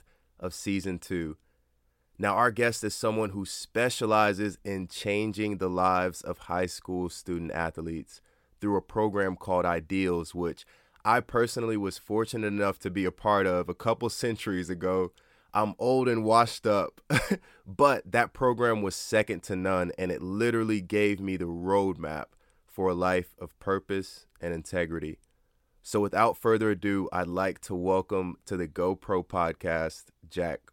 of season two. Now, our guest is someone who specializes in changing the lives of high school student athletes through a program called Ideals, which I personally was fortunate enough to be a part of a couple centuries ago. I'm old and washed up, but that program was second to none and it literally gave me the roadmap for a life of purpose and integrity. So without further ado, I'd like to welcome to the GoPro podcast, Jack